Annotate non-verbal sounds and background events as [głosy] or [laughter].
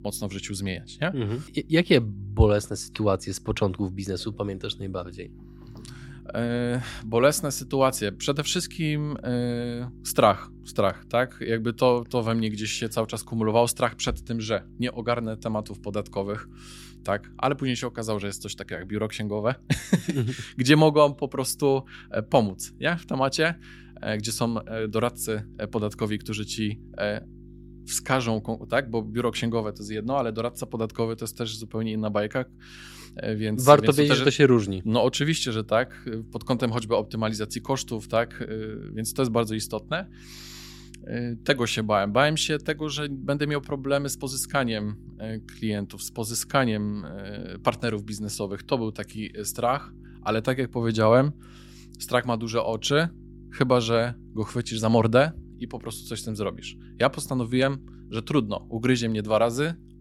mocno w życiu zmieniać. Nie? Mhm. J- jakie bolesne sytuacje z początków biznesu pamiętasz najbardziej? bolesne sytuacje. Przede wszystkim strach, strach, tak? Jakby to, to we mnie gdzieś się cały czas kumulowało, strach przed tym, że nie ogarnę tematów podatkowych, tak? Ale później się okazało, że jest coś takiego jak biuro księgowe, [głosy] [głosy] gdzie mogą po prostu pomóc, ja? w temacie, gdzie są doradcy podatkowi, którzy ci Wskażą, tak? Bo biuro księgowe to jest jedno, ale doradca podatkowy to jest też zupełnie inna bajka. Więc warto więc wiedzieć, to, że... że to się różni. No, oczywiście, że tak. Pod kątem choćby optymalizacji kosztów, tak? Więc to jest bardzo istotne. Tego się bałem. Bałem się tego, że będę miał problemy z pozyskaniem klientów, z pozyskaniem partnerów biznesowych. To był taki strach, ale tak jak powiedziałem, strach ma duże oczy, chyba że go chwycisz za mordę. I po prostu coś z tym zrobisz. Ja postanowiłem, że trudno, ugryzie mnie dwa razy,